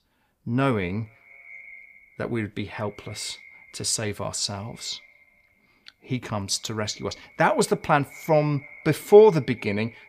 knowing that we would be helpless to save ourselves. He comes to rescue us. That was the plan from before the beginning.